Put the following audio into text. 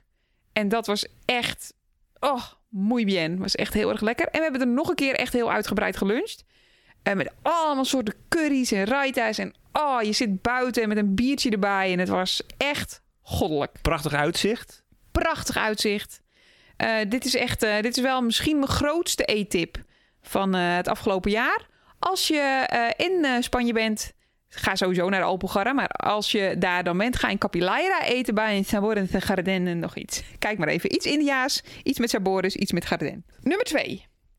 En dat was echt. Oh, mooi bien. was echt heel erg lekker. En we hebben er nog een keer echt heel uitgebreid geluncht. En met allemaal soorten curries en rijta's. En oh, je zit buiten met een biertje erbij. En het was echt goddelijk. Prachtig uitzicht. Prachtig uitzicht. Uh, dit is echt, uh, dit is wel misschien mijn grootste eettip van uh, het afgelopen jaar. Als je uh, in uh, Spanje bent, ga sowieso naar de Opelgarre, maar als je daar dan bent, ga in capillaire eten bij een sabor en Garden en nog iets. Kijk maar even, iets in iets met Saboris, dus iets met Gardin. Nummer 2: